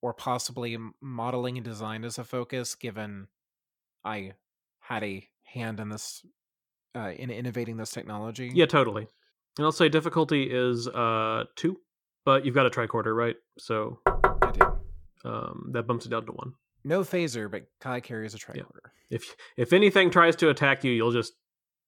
or possibly modeling and design as a focus? Given I had a hand in this uh, in innovating this technology. Yeah, totally. And I'll say difficulty is uh, two, but you've got a tricorder, right? So. I do. Um, that bumps it down to one. No phaser, but Kai carries a tricorder. Yeah. If if anything tries to attack you, you'll just